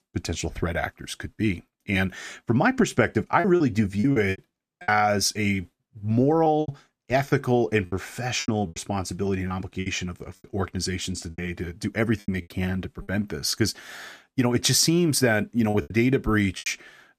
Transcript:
potential threat actors could be. And from my perspective, I really do view it as a moral. Ethical and professional responsibility and obligation of, of organizations today to do everything they can to prevent this. Because, you know, it just seems that, you know, with a data breach, uh,